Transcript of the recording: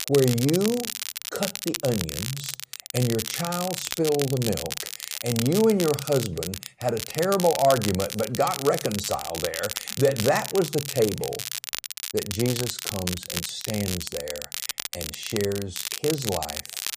where you cut the onions? and your child spilled the milk and you and your husband had a terrible argument but got reconciled there that that was the table that jesus comes and stands there and shares his life